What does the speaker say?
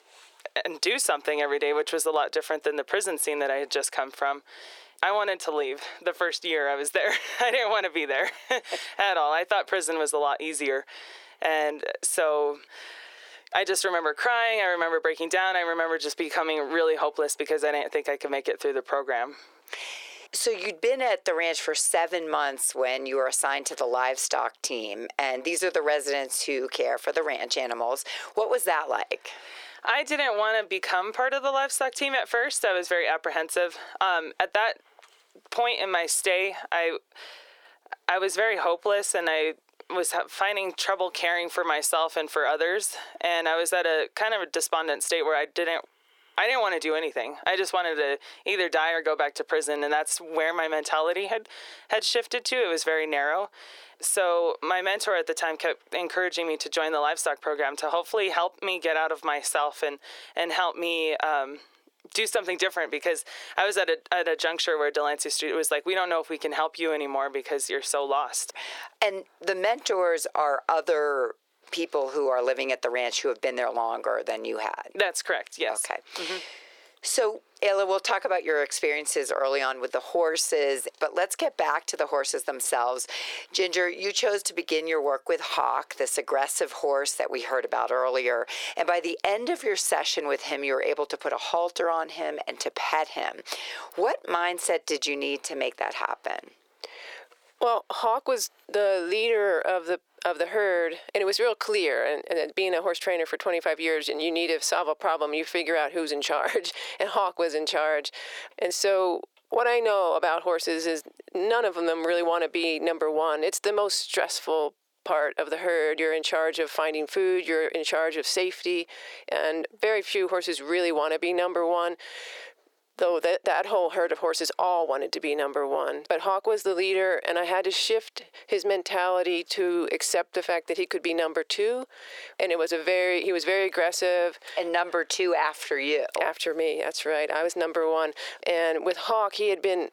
and do something every day, which was a lot different than the prison scene that I had just come from. I wanted to leave the first year I was there. I didn't want to be there at all. I thought prison was a lot easier. And so I just remember crying. I remember breaking down. I remember just becoming really hopeless because I didn't think I could make it through the program. So, you'd been at the ranch for seven months when you were assigned to the livestock team, and these are the residents who care for the ranch animals. What was that like? I didn't want to become part of the livestock team at first. I was very apprehensive. Um, at that point in my stay, I, I was very hopeless and I was finding trouble caring for myself and for others. And I was at a kind of a despondent state where I didn't. I didn't want to do anything. I just wanted to either die or go back to prison, and that's where my mentality had had shifted to. It was very narrow. So my mentor at the time kept encouraging me to join the livestock program to hopefully help me get out of myself and and help me um, do something different because I was at a at a juncture where Delancey Street was like, we don't know if we can help you anymore because you're so lost. And the mentors are other people who are living at the ranch who have been there longer than you had. That's correct. Yes. Okay. Mm-hmm. So, Ella, we'll talk about your experiences early on with the horses, but let's get back to the horses themselves. Ginger, you chose to begin your work with Hawk, this aggressive horse that we heard about earlier, and by the end of your session with him, you were able to put a halter on him and to pet him. What mindset did you need to make that happen? Well, Hawk was the leader of the of the herd, and it was real clear. And, and that being a horse trainer for 25 years, and you need to solve a problem, you figure out who's in charge. And Hawk was in charge. And so, what I know about horses is none of them really want to be number one. It's the most stressful part of the herd. You're in charge of finding food, you're in charge of safety, and very few horses really want to be number one. So that that whole herd of horses all wanted to be number one. But Hawk was the leader, and I had to shift his mentality to accept the fact that he could be number two. And it was a very he was very aggressive and number two after you after me, that's right. I was number one. And with Hawk, he had been